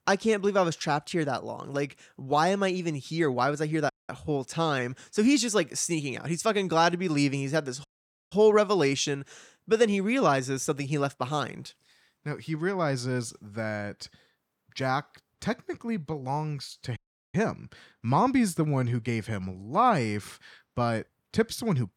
I can't believe I was trapped here that long. Like, why am I even here? Why was I here that whole time? So he's just like sneaking out. He's fucking glad to be leaving. He's had this whole revelation, but then he realizes something he left behind now he realizes that jack technically belongs to him mombi's the one who gave him life but tip's the one who